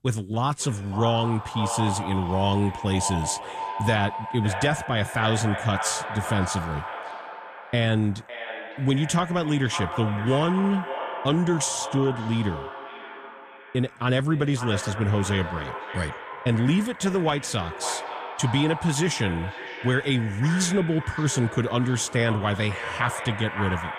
with lots of wrong pieces in wrong places. That it was death by a thousand cuts defensively, and when you talk about leadership, the one understood leader in on everybody's list has been Jose Abreu. Right, and leave it to the White Sox to be in a position. Where a reasonable person could understand why they have to get rid of him.